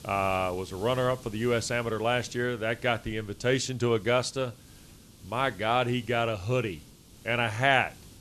Uh, was a runner-up for the U.S. Amateur last year. That got the invitation to Augusta. My God, he got a hoodie and a hat.